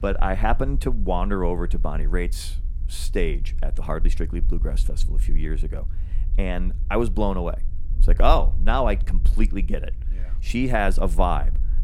But I happened to wander over to Bonnie Raitt's stage at the Hardly Strictly Bluegrass Festival a few years ago, and I was blown away. It's like, oh, now I completely get it. Yeah. She has a vibe